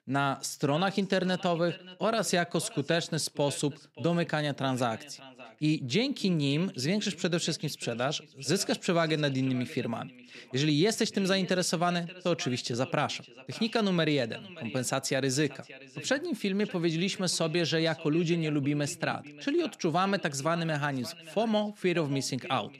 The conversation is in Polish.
na stronach internetowych oraz jako skuteczny sposób domykania transakcji. I dzięki nim zwiększysz przede wszystkim sprzedaż, zyskasz przewagę nad innymi firmami. Jeżeli jesteś tym zainteresowany, to oczywiście zapraszam. Technika numer jeden. Kompensacja ryzyka. W poprzednim filmie powiedzieliśmy sobie, że jako ludzie nie lubimy strat, czyli odczuwamy tak zwany mechanizm FOMO, Fear of Missing Out